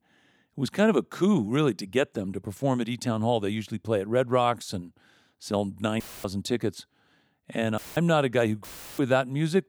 It was kind of a coup really to get them to perform at E-Town Hall. They usually play at Red Rocks and sell 9000 tickets. And I'm not a guy who grew with that music,